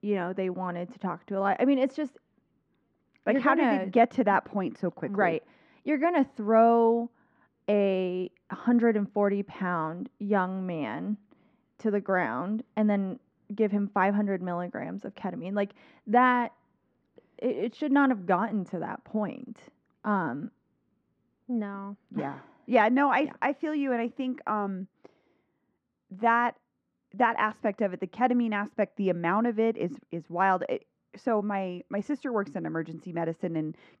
you know they wanted to talk to a lot i mean it's just like how gonna, did you get to that point so quickly right you're gonna throw a 140 pound young man to the ground and then give him 500 milligrams of ketamine like that it, it should not have gotten to that point um no yeah yeah no i, yeah. I feel you and i think um that that aspect of it the ketamine aspect the amount of it is is wild it, so my my sister works in emergency medicine and